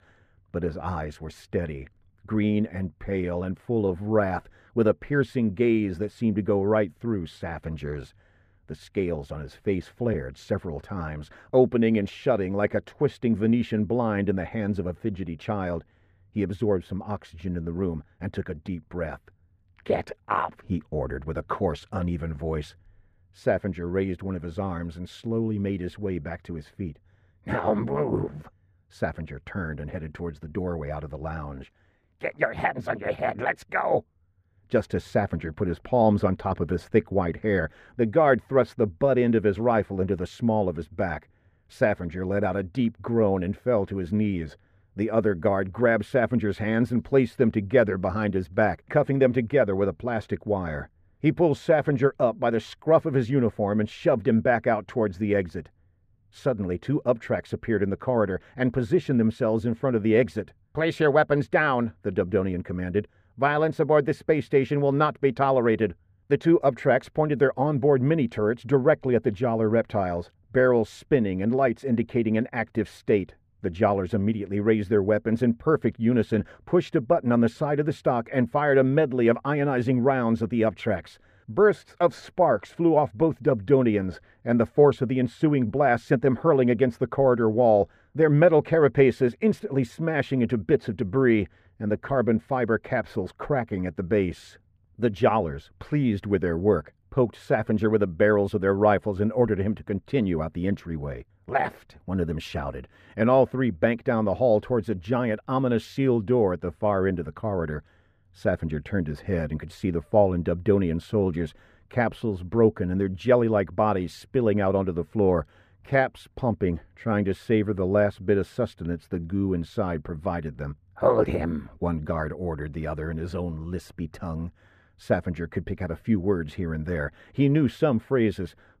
but his eyes were steady, green and pale and full of wrath, with a piercing gaze that seemed to go right through Saffinger's. The scales on his face flared several times, opening and shutting like a twisting Venetian blind in the hands of a fidgety child. He absorbed some oxygen in the room and took a deep breath. Get up, he ordered with a coarse, uneven voice. Saffinger raised one of his arms and slowly made his way back to his feet. Now move. Saffinger turned and headed towards the doorway out of the lounge. Get your hands on your head, let's go. Just as Saffinger put his palms on top of his thick white hair, the guard thrust the butt end of his rifle into the small of his back. Saffinger let out a deep groan and fell to his knees. The other guard grabbed Saffinger's hands and placed them together behind his back, cuffing them together with a plastic wire. He pulled Saffinger up by the scruff of his uniform and shoved him back out towards the exit. Suddenly, two Uptracks appeared in the corridor and positioned themselves in front of the exit. Place your weapons down, the Dubdonian commanded. Violence aboard the space station will not be tolerated. The two Uptracks pointed their onboard mini-turrets directly at the Jaller reptiles, barrels spinning and lights indicating an active state. The jollers immediately raised their weapons in perfect unison, pushed a button on the side of the stock, and fired a medley of ionizing rounds at the uptracks. Bursts of sparks flew off both Dubdonians, and the force of the ensuing blast sent them hurling against the corridor wall, their metal carapaces instantly smashing into bits of debris, and the carbon fiber capsules cracking at the base. The jollers, pleased with their work, poked Saffinger with the barrels of their rifles and ordered him to continue out the entryway. Left!" one of them shouted, and all three banked down the hall towards a giant, ominous sealed door at the far end of the corridor. Safinger turned his head and could see the fallen Dubdonian soldiers, capsules broken and their jelly like bodies spilling out onto the floor, caps pumping, trying to savour the last bit of sustenance the goo inside provided them. Hold him! one guard ordered the other in his own lispy tongue saffinger could pick out a few words here and there he knew some phrases